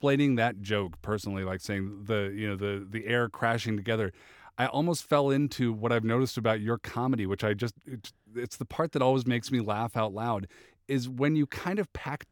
that joke personally like saying the you know the the air crashing together i almost fell into what i've noticed about your comedy which i just it, it's the part that always makes me laugh out loud is when you kind of pack